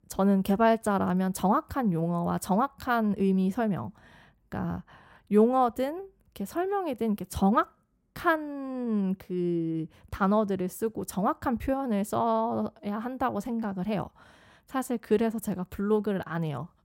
저는 개발자라면 정확한 용어와 정확한 의미 설명 그러니까 용어든 그 설명이 된게 정확한 그 단어들을 쓰고 정확한 표현을 써야 한다고 생각을 해요. 사실 그래서 제가 블로그를 안 해요.